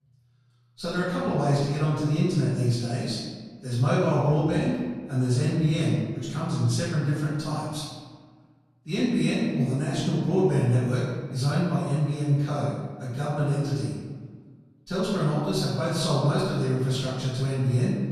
so there are a couple of ways to get onto the internet these days there's mobile broadband and there's nbn which comes in seven different types the nbn or the national broadband network is owned by nbn co a government entity telstra and optus have both sold most of their infrastructure to nbn